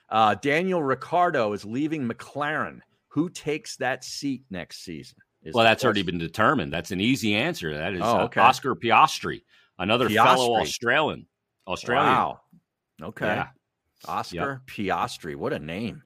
Uh, Daniel Ricciardo is leaving McLaren. Who takes that seat next season? Well, that's question. already been determined. That's an easy answer. That is oh, okay. uh, Oscar Piastri, another Piastri. fellow Australian. Australian. Wow. Okay. Yeah. Oscar yeah. Piastri, what a name!